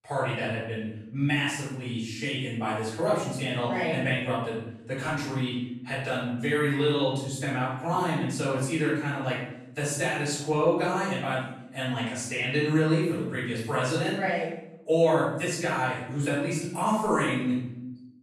party that had been massively shaken by this corruption scandal right. and bankrupted the country. Had done very little to stem out crime, and so it's either kind of like the status quo guy, and by and like a stand-in really for the previous president, right? Or this guy who's at least offering